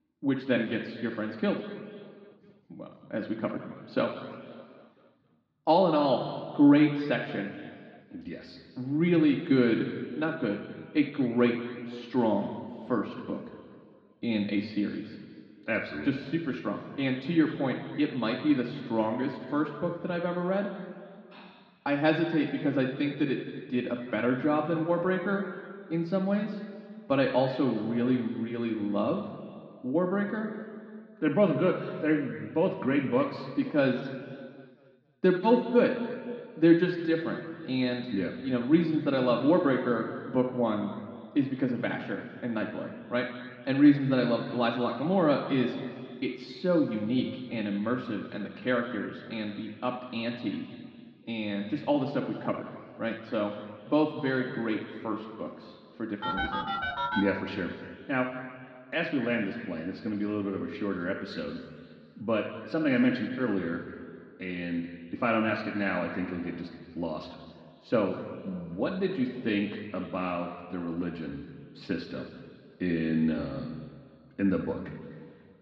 which then gets your friends killed. Well, as we covered. So, all in all, great section. Yes. Really good, not good. A great strong first book in a series. Absolutely. Just super strong. And to your point, it might be the strongest first book that I've ever read. I hesitate because I think that it did a better job than Warbreaker in some ways, but I also really really love Warbreaker, they're both good. They're both great books because they're both good. They're just different, and yeah, you know reasons that I love Warbreaker book one is because of Vasher and Nightblood, right? And reasons that I love The Lies of Locke Lamora is it's so unique and immersive, and the characters, and the upped ante, and just all the stuff we covered, right? So both very great first books for different reasons. Yeah, for sure. Now. As we land this plane, this is going to be a little bit of a shorter episode, but something I mentioned earlier, and if I don't ask it now, I think it'll get just lost. So, what did you think about the religion system in uh, in the book?